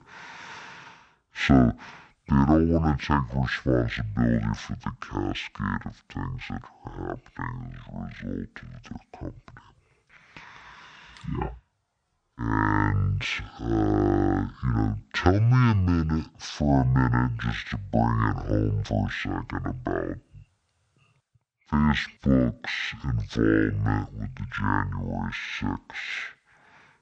so they don't want to take responsibility for the cascade of things that are happening as a result of their company yeah and uh, you know tell me a minute for a minute just to bring it home for a second about facebook's involvement with the january 6th